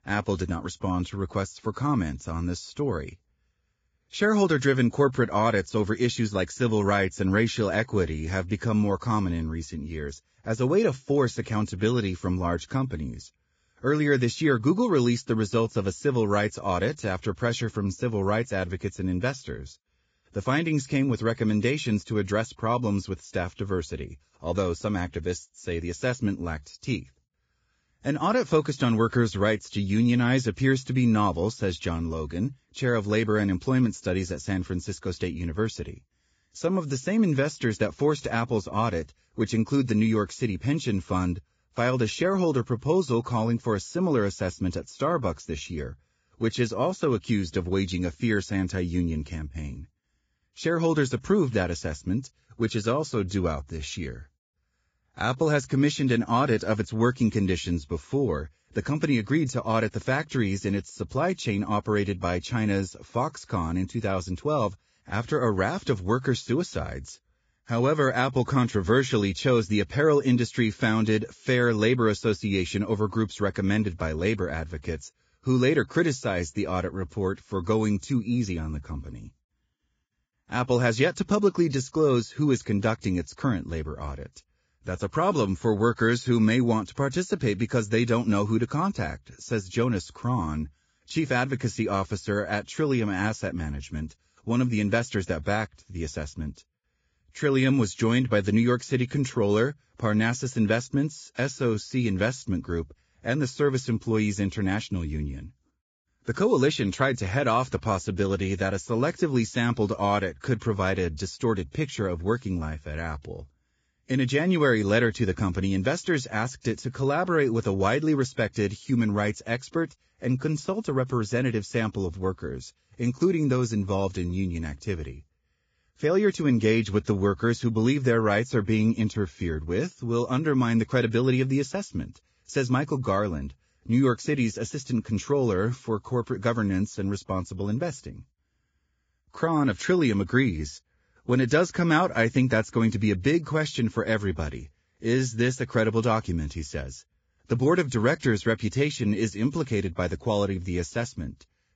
Apple did not respond to requests for comments on this story. Shareholder driven corporate audits over issues like civil rights and racial equity have become more common in recent years as a way to force accountability from large companies. Earlier this year, Google released the results of a civil rights audit after pressure from civil rights advocates and investors. The findings came with recommendations to address problems with staff diversity, although some activists say the assessment lacked teeth. An audit focused on workers' rights to unionize appears to be novel, says John Logan, chair of labor and employment studies at San Francisco State University. Some of the same investors that forced Apple's audit, which include the New York City Pension Fund, filed a shareholder proposal calling for a similar assessment at Starbucks this year, which is also accused of waging a fierce anti union campaign. Shareholders approved that assessment, which is also due out this year. Apple has commissioned an audit of its working conditions before. The company agreed to audit the factories in its supply chain operated by China's Foxconn in 2012 after a raft of worker suicides. However, Apple controversially chose the apparel industry founded Fair Labor Association over groups recommended by labor advocates, who later criticized the audit report for going too easy on the company. Apple has yet to publicly disclose who is conducting its current labor audit. "That's a problem for workers who may want to participate because they don't know who to contact," says Jonas Cron, chief Advocacy Officer at Trillium Asset Management, one of the investors that backed the assessment. Trillium was joined by the New York City Controller, Parnassus Investments, SOC Investment Group, and the Service Employees International Union. The coalition tried to head off the possibility that a selectively sampled audit could provide a distorted picture of working life at Apple. In a January letter to the company investors asked it to collaborate with a widely respected human rights expert and consult a representative sample of workers, including those involved in union activity. Failure to engage with the workers who believe their rights are being interfered with will undermine the credibility of the assessment, says Michael Garland, New York City's assistant controller for corporate governance and responsible investing. Cron of Trillium agrees. When it does come out, I think that's going to be a big question for everybody. Is this a credible document? He says. The board of directors' reputation is implicated by the quality of the assessment,